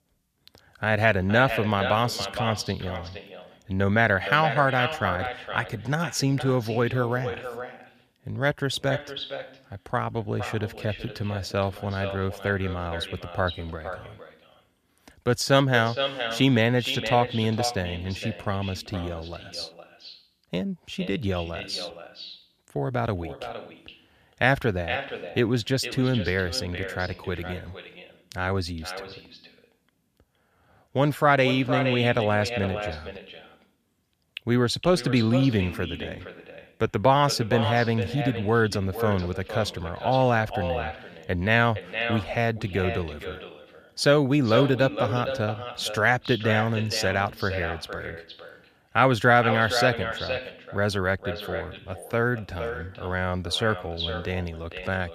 i had had enough of my boss's constant yelling and no matter how hard i tried i could not seem to avoid her wrath in retrospect I probably should have kept it to myself when I drove thirty miles with the parking brake on. But somehow she managed to talk me into staying and she promised to yell less. And she did yell less, for about a week. After that, it was just too embarrassing to try to quit again. I was used to it. One Friday evening, we had a last minute job. We were supposed to be leaving for the day. But the boss had been having heated words on the phone with a customer all afternoon, and now we had to go deliver. So we loaded up the hot tub, strapped it down, and set out for Harrodsburg. I was driving our second truck, resurrected for a third time, around the circle when Danny looked